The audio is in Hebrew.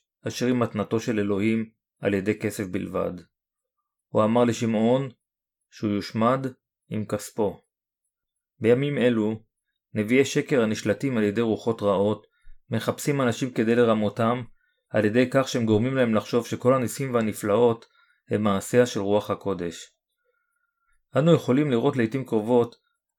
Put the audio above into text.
אשר היא מתנתו של אלוהים על ידי כסף בלבד. הוא אמר לשמעון שהוא יושמד עם כספו. בימים אלו, נביאי שקר הנשלטים על ידי רוחות רעות מחפשים אנשים כדי לרמותם על ידי כך שהם גורמים להם לחשוב שכל הניסים והנפלאות הם מעשיה של רוח הקודש. אנו יכולים לראות לעיתים קרובות